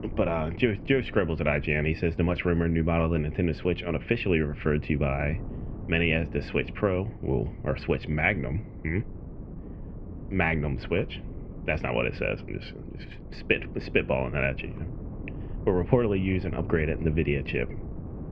But uh, Joe Joe scribbles at IGN. He says the much rumored new model of the Nintendo Switch, unofficially referred to by many as the Switch Pro well, or Switch Magnum, hmm? Magnum Switch. That's not what it says. I'm just, I'm just spit, spitballing that at you. We'll reportedly use an upgraded NVIDIA chip,